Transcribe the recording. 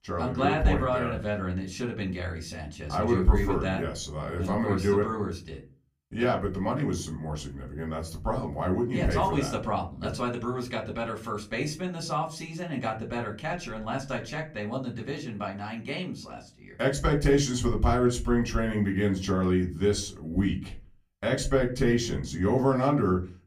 Charlie. I'm glad they brought there. in a veteran. It should have been Gary Sanchez. Would I would have preferred with that yes. so if and of I'm gonna do the it. Brewers did. Yeah, but the money was more significant. That's the problem. Why wouldn't you yeah, pay it's for that? That's always the problem. That's why the Brewers got the better first baseman this offseason and got the better catcher. And last I checked, they won the division by nine games last year. Expectations for the Pirates Spring training begins, Charlie, this week expectations the over and under